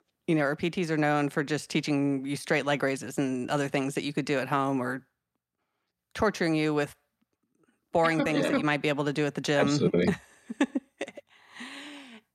you know or pt's are known for just teaching you straight leg raises and other things that you could do at home or torturing you with boring yeah. things that you might be able to do at the gym absolutely